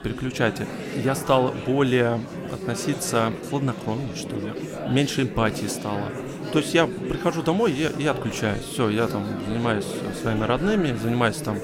переключатель. Я стал более относиться хладнокровнее что ли. Меньше эмпатии стало. То есть я прихожу домой и отключаюсь. Все, я там занимаюсь своими родными, занимаюсь там